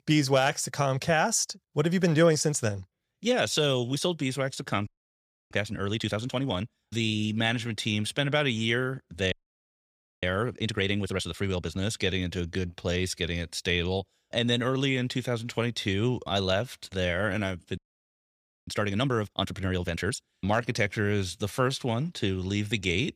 Beeswax to Comcast. What have you been doing since then? Yeah, so we sold Beeswax to Comcast in early 2021. The management team spent about a year there integrating with the rest of the freewheel business, getting into a good place, getting it stable. And then early in 2022, I left there and I've been starting a number of entrepreneurial ventures. Marketecture is the first one to leave the